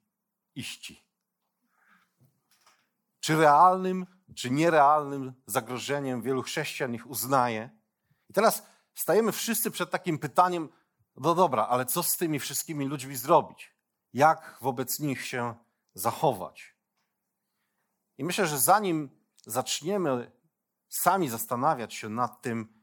iści, czy realnym, czy nierealnym zagrożeniem wielu chrześcijan ich uznaje. I teraz stajemy wszyscy przed takim pytaniem. No dobra, ale co z tymi wszystkimi ludźmi zrobić? Jak wobec nich się zachować? I myślę, że zanim. Zaczniemy sami zastanawiać się nad tym,